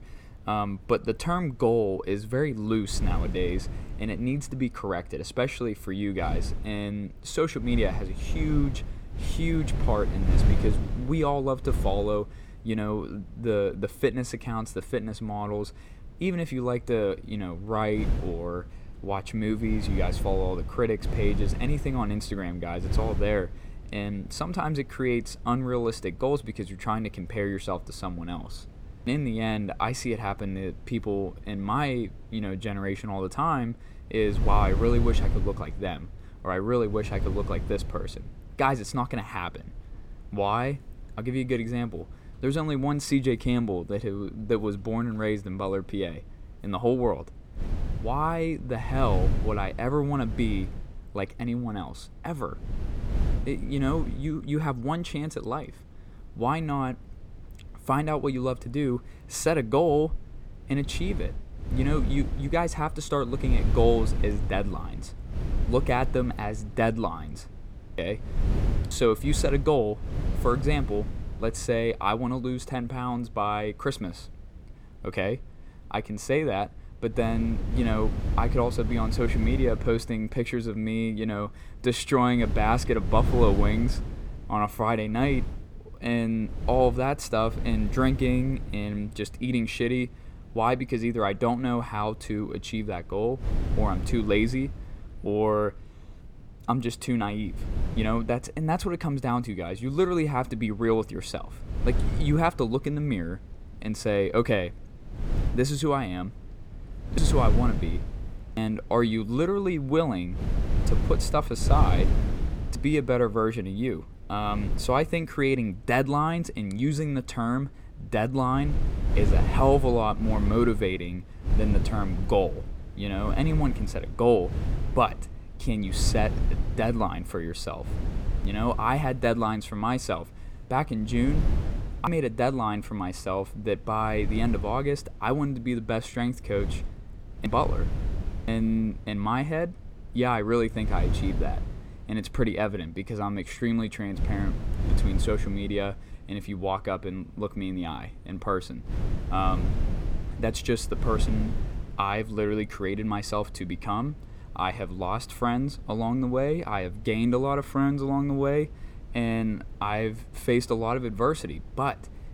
Um, but the term goal is very loose nowadays and it needs to be corrected especially for you guys and social media has a huge huge part in this because we all love to follow you know the, the fitness accounts the fitness models even if you like to you know write or watch movies you guys follow all the critics pages anything on instagram guys it's all there and sometimes it creates unrealistic goals because you're trying to compare yourself to someone else in the end, I see it happen to people in my, you know, generation all the time, is why wow, I really wish I could look like them. Or I really wish I could look like this person. Guys, it's not going to happen. Why? I'll give you a good example. There's only one CJ Campbell that, who, that was born and raised in Butler, PA, in the whole world. Why the hell would I ever want to be like anyone else ever? It, you know, you, you have one chance at life. Why not Find out what you love to do, set a goal, and achieve it. You know, you, you guys have to start looking at goals as deadlines. Look at them as deadlines. Okay. So if you set a goal, for example, let's say I want to lose 10 pounds by Christmas. Okay. I can say that. But then, you know, I could also be on social media posting pictures of me, you know, destroying a basket of buffalo wings on a Friday night and all of that stuff and drinking and just eating shitty why because either i don't know how to achieve that goal or i'm too lazy or i'm just too naive you know that's and that's what it comes down to guys you literally have to be real with yourself like you have to look in the mirror and say okay this is who i am this is who i want to be and are you literally willing to put stuff aside to be a better version of you So, I think creating deadlines and using the term deadline is a hell of a lot more motivating than the term goal. You know, anyone can set a goal, but can you set a deadline for yourself? You know, I had deadlines for myself. Back in June, I made a deadline for myself that by the end of August, I wanted to be the best strength coach in Butler. And in my head, yeah, I really think I achieved that. And it's pretty evident because I'm extremely transparent between social media and if you walk up and look me in the eye in person. Um, that's just the person I've literally created myself to become. I have lost friends along the way, I have gained a lot of friends along the way, and I've faced a lot of adversity. But